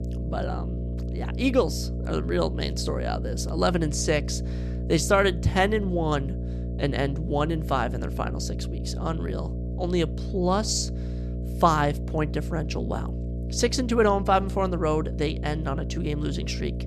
but um, yeah eagles are the real main story out of this 11 and 6 they started 10 and 1 and end 1 and 5 in their final six weeks unreal only a plus Five point differential. Wow, six and two at home, five and four on the road. They end on a two game losing streak,